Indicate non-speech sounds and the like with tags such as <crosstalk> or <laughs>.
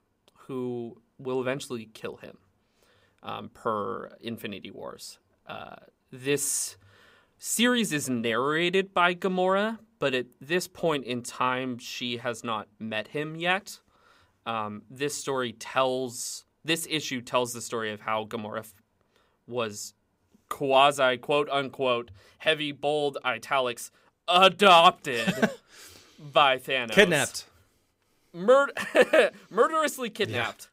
who will eventually kill him um, per Infinity Wars. Uh, this series is narrated by Gamora, but at this point in time, she has not met him yet. Um, this story tells, this issue tells the story of how Gamora f- was quasi quote unquote heavy, bold, italics. Adopted by Thanos. <laughs> kidnapped, murder, <laughs> murderously kidnapped.